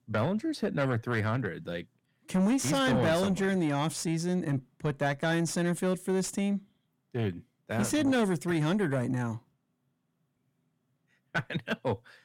bellinger's hit number 300 like can we he's sign Bellinger somewhere. in the offseason and put that guy in center field for this team? Dude, that he's hitting was, over three hundred right now. I know,